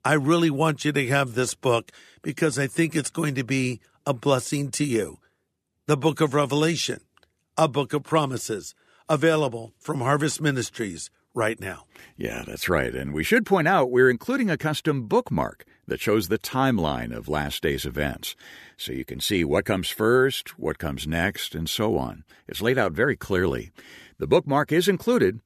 I really want you to have this book because I think it's going to be a blessing to you. The book of Revelation, a book of promises available from Harvest Ministries. Right now. Yeah, that's right. And we should point out we're including a custom bookmark that shows the timeline of last day's events. So you can see what comes first, what comes next, and so on. It's laid out very clearly. The bookmark is included